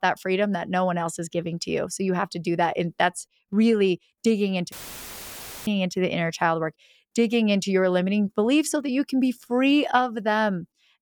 that freedom that no one else is giving to you. So you have to do that. And that's really digging into digging into the inner child work, digging into your limiting beliefs so that you can be free of them.